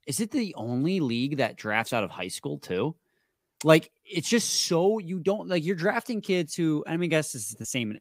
Is it the only league that drafts out of high school too? Like, it's just so you don't like you're drafting kids who. I mean, I guess this is the same in